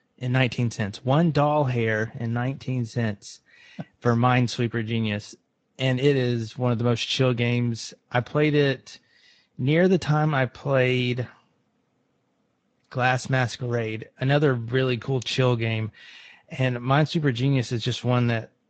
and nineteen cents. One doll hair and nineteen cents for Minesweeper Genius, and it is one of the most chill games. I played it near the time I played Glass Masquerade, another really cool chill game. And Minesweeper Genius is just one that